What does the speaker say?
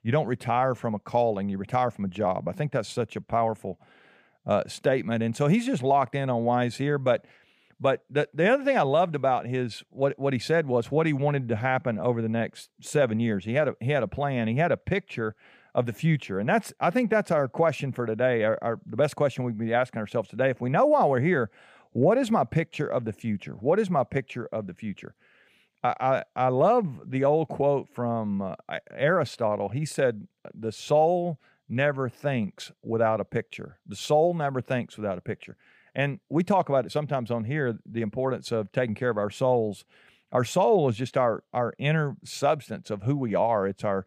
you don't retire from a calling you retire from a job i think that's such a powerful uh, statement and so he's just locked in on why he's here. But, but the, the other thing I loved about his what what he said was what he wanted to happen over the next seven years. He had a, he had a plan. He had a picture of the future, and that's I think that's our question for today. Our, our the best question we'd be asking ourselves today: if we know why we're here, what is my picture of the future? What is my picture of the future? I I, I love the old quote from uh, Aristotle. He said the soul never thinks without a picture the soul never thinks without a picture and we talk about it sometimes on here the importance of taking care of our souls our soul is just our our inner substance of who we are it's our